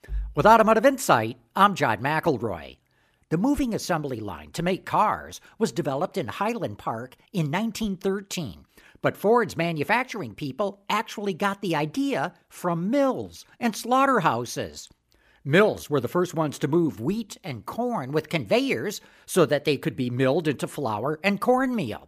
With automotive insight, I'm John McElroy. The moving assembly line to make cars was developed in Highland Park in 1913. But Ford's manufacturing people actually got the idea from mills and slaughterhouses. Mills were the first ones to move wheat and corn with conveyors so that they could be milled into flour and cornmeal.